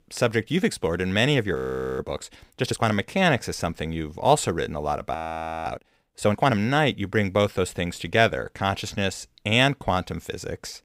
subject you've explored in many of your books. Just as quantum mechanics is something you've also written a lot about. So, in Quantum Night, you bring both those things together, consciousness and quantum physics,